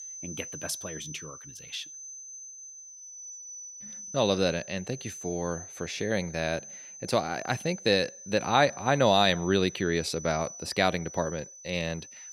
and get the best players into your organization no i love that and thank you for for sharing that and so i i think that that i i know i am really curious about the scouting department and